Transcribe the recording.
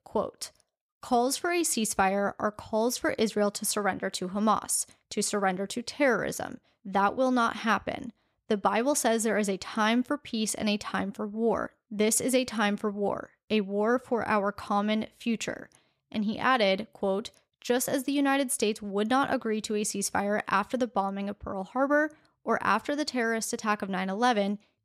quote calls for a ceasefire are calls for israel to surrender to hamas to surrender to terrorism that will not happen the bible says there is a time for peace and a time for war this is a time for war a war for our common future and he added quote just as the united states would not agree to a ceasefire after the bombing of pearl harbor or after the terrorist attack of 9-11